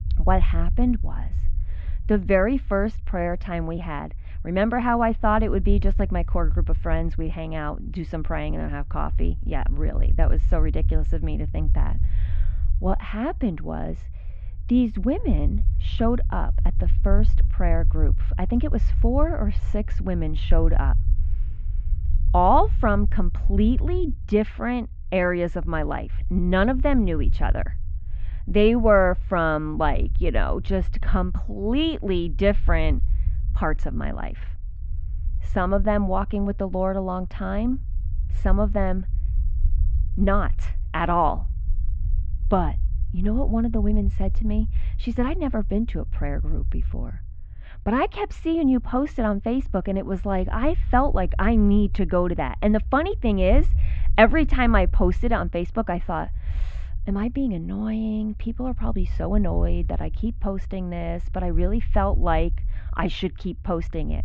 what happened was the very first prayer time we had remember how I thought it would be just like my core group of friends we'd hang out do some praying and then have coffee yeah really that was so ridiculous of me to think that what happened was these women showed up at the first prayer group. I think it was four or six women showed up, all from completely different areas of my life. None of them knew each other. They were from, like, you know, just completely different parts of my life. Some of them walking with the Lord a long time, some of them not at all. But you know what, one of the women said to me? She said, I'd never been to a prayer group before, but I kept seeing you posted on Facebook, and it was like, I felt like I need to go to that. And the funny thing is, every time I posted it on Facebook, I thought, am I being annoying? People are probably so annoyed that I keep posting this, but I really felt like I should keep posting